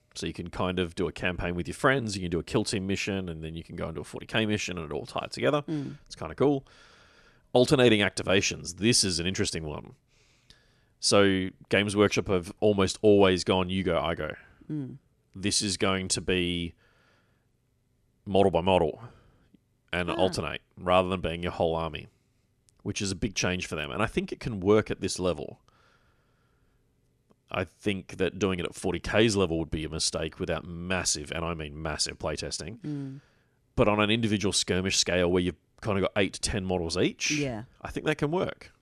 So you can kind of do a campaign with your friends, you can do a kill team mission, and then you can go into a 40k mission and it all tied together. Mm. It's kind of cool. Alternating activations. This is an interesting one. So, Games Workshop have almost always gone, you go, I go. Mm. This is going to be model by model and yeah. alternate rather than being your whole army, which is a big change for them. And I think it can work at this level. I think that doing it at forty K's level would be a mistake without massive and I mean massive playtesting. Mm. But on an individual skirmish scale where you've kind of got eight to ten models each, yeah. I think that can work.